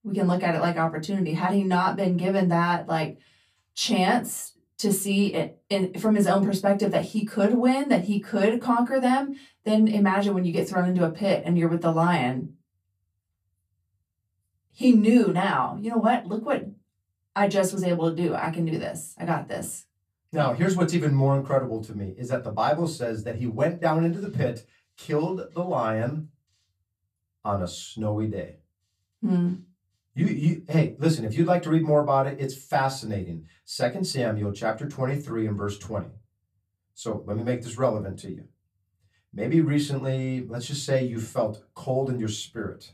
we can look at it like opportunity. Had he not been given that like chance to see it in, from his own perspective that he could win, that he could conquer them, then imagine when you get thrown into a pit and you're with the lion. He knew now. You know what? Look what. I just was able to do. I can do this. I got this. Now, here's what's even more incredible to me is that the Bible says that he went down into the pit, killed the lion on a snowy day. Hmm. You, you, hey, listen. If you'd like to read more about it, it's fascinating. Second Samuel chapter twenty-three and verse twenty. So let me make this relevant to you. Maybe recently, let's just say you felt cold in your spirit.